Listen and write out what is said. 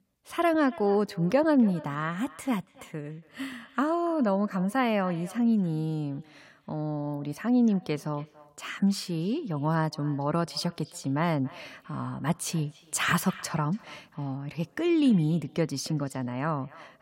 사랑하고 존경합니다. 하트 하트. 아우, 너무 감사해요. 이상인 님. 어, 우리 상인 님께서 잠시 영어와 좀 멀어지셨겠지만 어~ 마치 자석처럼, 어, 이렇게 끌림이 느껴지신 거잖아요.